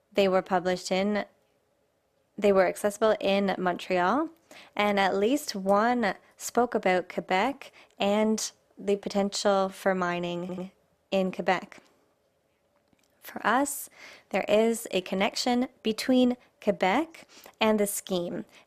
They were published in, they were accessible in Montreal, and at least one spoke about Quebec and the potential for mining in Quebec. For us, there is a connection between Quebec and the scheme,